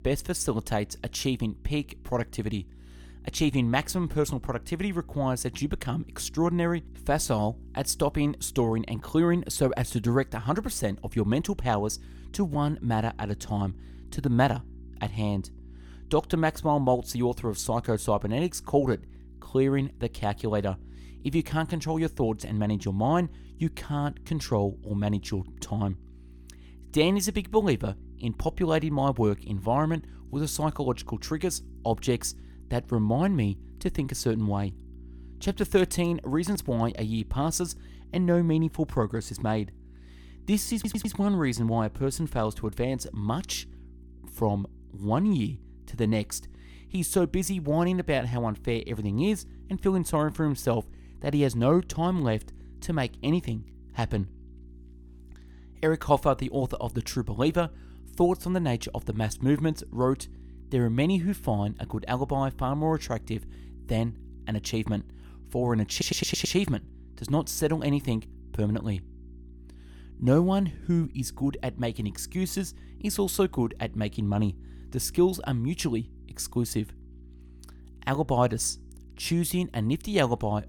best facilitates achieving peak productivity. Achieving maximum personal productivity requires that you become extraordinary, facile at stopping, storing, and clearing so as to direct 100% of your mental powers to one matter at a time, to the matter at hand. Dr. Maxwell Maltz, the author of Psycho-Cybernetics, called it clearing the calculator. If you can't control your thoughts and manage your mind, you can't control or manage your time. Dan is a big believer in populating my work environment with the psychological triggers, objects, that remind me to think a certain way. CHAPTER thirteen Reasons Why A Year Passes and No Meaningful Progress Is Made. This is one reason why a person fails to advance much from one year to the next. He's so busy whining about how unfair everything is and feeling sorry for himself that he has no time left to make anything happen. Eric Hoffer, the author of The True Believer, Thoughts on the Nature of the Mass Movements, wrote there are many who find a good alibi far more attractive than an achievement for an achievement does not settle anything permanently no one who is good at making excuses is also good at making money the skills are mutually exclusive alibitis choosing a nifty alibi